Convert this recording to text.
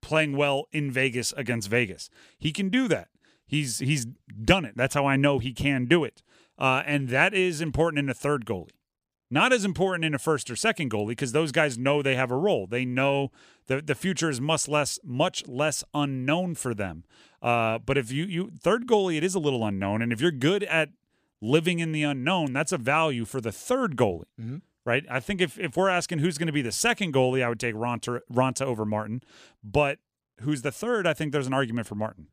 playing well in Vegas against Vegas. He can do that. He's he's done it. That's how I know he can do it. Uh, and that is important in a third goalie not as important in a first or second goalie because those guys know they have a role. They know the the future is much less much less unknown for them. Uh, but if you you third goalie it is a little unknown and if you're good at living in the unknown, that's a value for the third goalie. Mm-hmm. Right? I think if if we're asking who's going to be the second goalie, I would take Ronta over Martin. But who's the third? I think there's an argument for Martin.